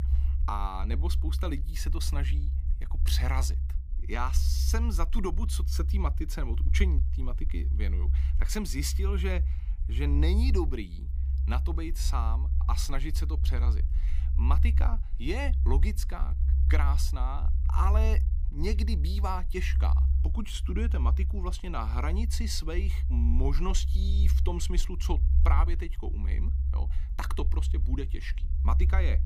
a nebo spousta lidí se to snaží jako přerazit. Já jsem za tu dobu, co se týmatice nebo učení týmatiky věnuju, tak jsem zjistil, že, že není dobrý, na to být sám a snažit se to přerazit. Matika je logická, krásná, ale někdy bývá těžká. Pokud studujete matiku vlastně na hranici svých možností v tom smyslu, co právě teďko umím, jo, tak to prostě bude těžký. Matika je